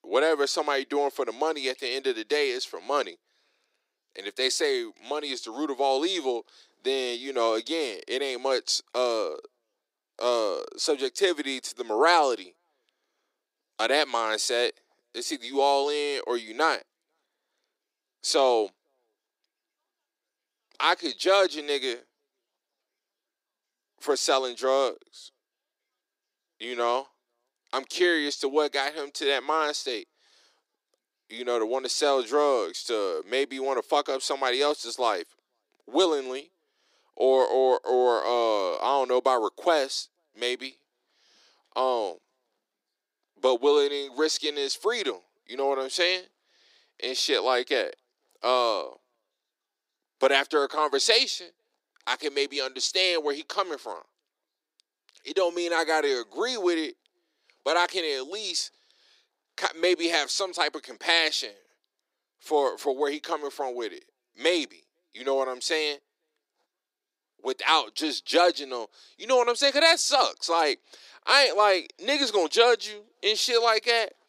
whatever somebody doing for the money at the end of the day is for money. And if they say money is the root of all evil, then you know, again, it ain't much uh uh subjectivity to the morality of that mindset. It's either you all in or you not. So, I could judge a nigga for selling drugs. You know, I'm curious to what got him to that mind state. You know, to want to sell drugs, to maybe want to fuck up somebody else's life willingly or, or, or, uh, I don't know, by request, maybe. Um, but willing and risking his freedom you know what I'm saying and shit like that Uh but after a conversation I can maybe understand where he coming from it don't mean I gotta agree with it but I can at least maybe have some type of compassion for for where he coming from with it maybe you know what I'm saying Without just judging them. You know what I'm saying? Cause that sucks. Like, I ain't like niggas gonna judge you and shit like that.